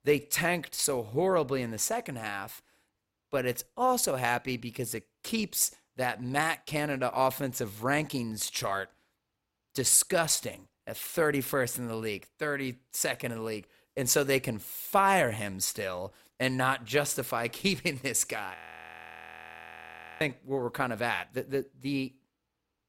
they tanked so horribly in the second half, but it's also happy because it keeps that Matt Canada offensive rankings chart disgusting at 31st in the league, 32nd in the league. And so they can fire him still. And not justify keeping this guy. think where we're kind of at. The, the,